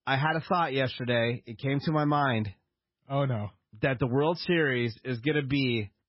i had a thought yesterday it came to my mind oh no that the world series is going to be